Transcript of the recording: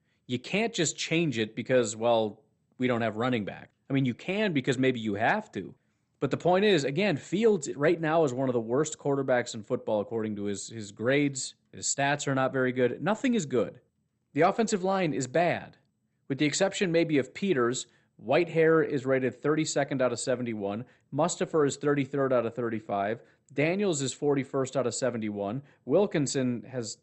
You can't just change it because, well, we don't have running back. I mean, you can because maybe you have to, but the point is, again, Fields right now is one of the worst quarterbacks in football according to his his grades. His stats are not very good. Nothing is good. The offensive line is bad. With the exception maybe of Peters, Whitehair is rated thirty second out of seventy one, Mustafer is thirty-third out of thirty-five, Daniels is forty first out of seventy one. Wilkinson has